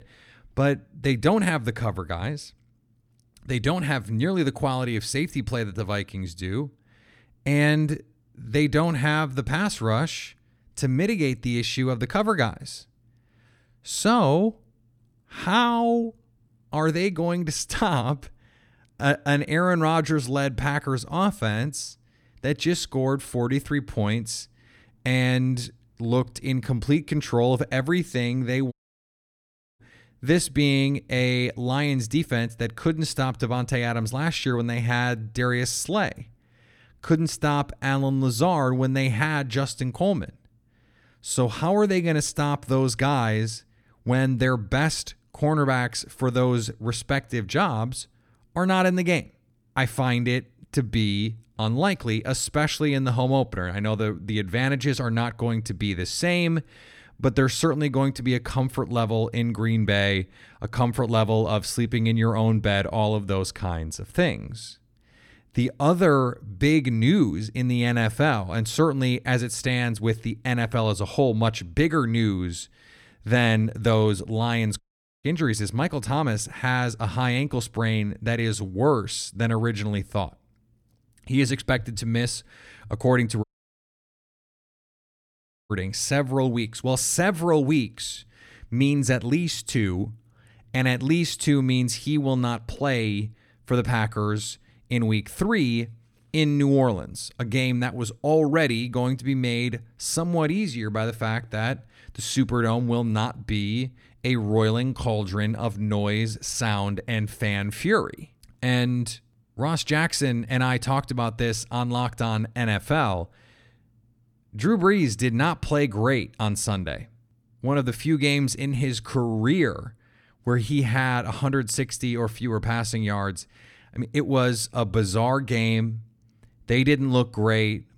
but they don't have the cover guys. They don't have nearly the quality of safety play that the Vikings do. And they don't have the pass rush to mitigate the issue of the cover guys. So, how are they going to stop a, an Aaron Rodgers led Packers offense that just scored 43 points and looked in complete control of everything they wanted This being a Lions defense that couldn't stop Devontae Adams last year when they had Darius Slay, couldn't stop Alan Lazard when they had Justin Coleman. So, how are they going to stop those guys? When their best cornerbacks for those respective jobs are not in the game, I find it to be unlikely, especially in the home opener. I know the, the advantages are not going to be the same, but there's certainly going to be a comfort level in Green Bay, a comfort level of sleeping in your own bed, all of those kinds of things. The other big news in the NFL, and certainly as it stands with the NFL as a whole, much bigger news than those lions injuries is michael thomas has a high ankle sprain that is worse than originally thought he is expected to miss according to reports wording several weeks well several weeks means at least two and at least two means he will not play for the packers in week three in new orleans a game that was already going to be made somewhat easier by the fact that the Superdome will not be a roiling cauldron of noise, sound, and fan fury. And Ross Jackson and I talked about this on Locked On NFL. Drew Brees did not play great on Sunday. One of the few games in his career where he had 160 or fewer passing yards. I mean, it was a bizarre game. They didn't look great.